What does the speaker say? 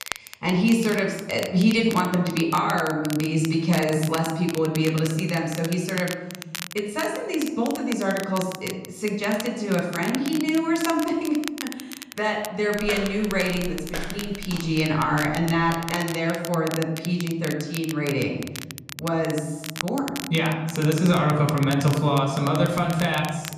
and he sort of he didn't want them to be our movies because less people would be able to see them so he sort of it says in these both of these articles, it suggested to a friend he knew or something that there be a new rating that's between PG and R, and that and therefore the PG13 rating was born. Yeah. So this is an article from Mental Flaw. Some other fun facts.